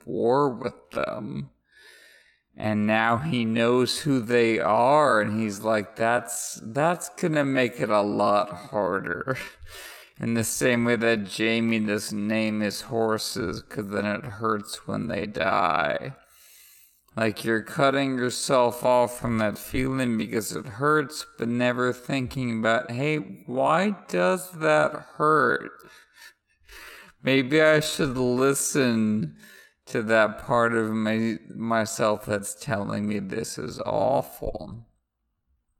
war with them and now he knows who they are and he's like that's, that's going to make it a lot harder in the same way that jamie doesn't name his horses because then it hurts when they die like you're cutting yourself off from that feeling because it hurts but never thinking about hey why does that hurt maybe i should listen to that part of my, myself that's telling me this is awful